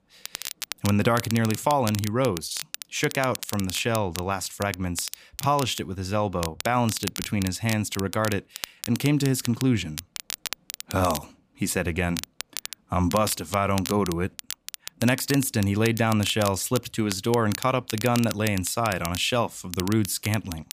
and when the dark had nearly fallen, he rose shook out from the shell the last fragments polished it with his elbow balanced it between his hands to regard it and came to his conclusion hell he said again i'm bust if i don't go to it the next instant he laid down the shell slipped to his door and caught up the gun that lay inside on a shelf of the rude scantling